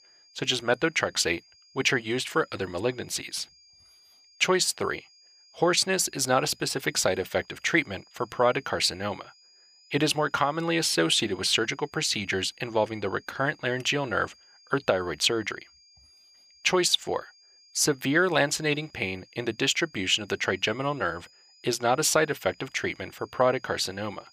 such as methotrexate, which are used for other malignancies. Choice 3. Hoarseness is not a specific side effect of treatment for parotid carcinoma. It is more commonly associated with surgical procedures involving the recurrent laryngeal nerve or thyroid surgery. Choice 4. Severe lancinating pain in the distribution of the trigeminal nerve is not a side effect of treatment for parotid carcinoma.